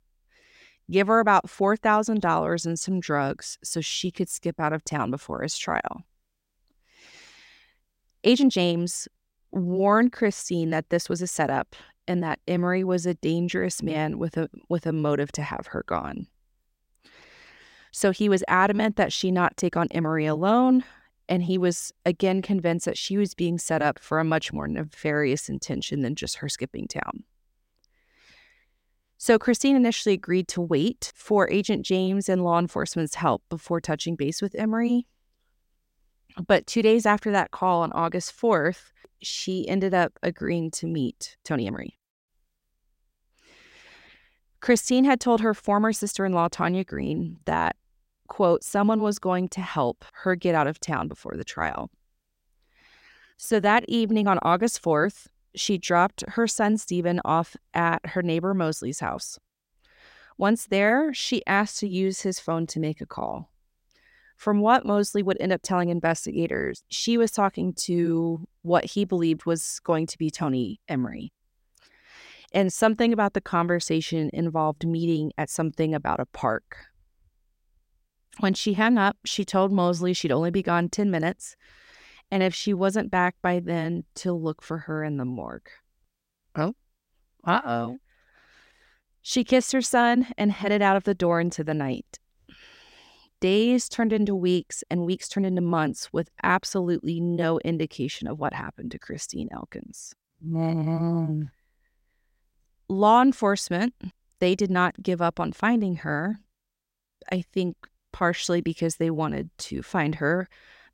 give her about four thousand dollars and some drugs, so she could skip out of town before his trial. Agent James. Warned Christine that this was a setup, and that Emery was a dangerous man with a with a motive to have her gone. So he was adamant that she not take on Emery alone, and he was again convinced that she was being set up for a much more nefarious intention than just her skipping town. So Christine initially agreed to wait for Agent James and law enforcement's help before touching base with Emery. But two days after that call on August fourth. She ended up agreeing to meet Tony Emery. Christine had told her former sister in law, Tanya Green, that, quote, someone was going to help her get out of town before the trial. So that evening on August 4th, she dropped her son, Stephen, off at her neighbor Mosley's house. Once there, she asked to use his phone to make a call. From what Mosley would end up telling investigators, she was talking to what he believed was going to be Tony Emery. And something about the conversation involved meeting at something about a park. When she hung up, she told Mosley she'd only be gone 10 minutes, and if she wasn't back by then, to look for her in the morgue. Oh, uh oh. She kissed her son and headed out of the door into the night days turned into weeks and weeks turned into months with absolutely no indication of what happened to Christine Elkins. Mm-hmm. Law enforcement, they did not give up on finding her, I think partially because they wanted to find her,